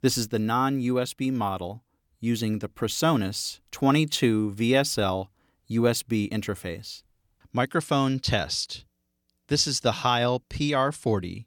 This is the non USB model using the Personas 22 VSL USB interface. Microphone test this is the heil pr-40